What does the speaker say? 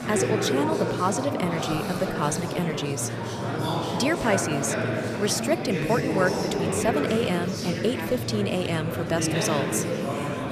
as it will channel the positive energy of the cosmic energies. Dear Pisces, restrict important work between 7am and 8:15am for best results.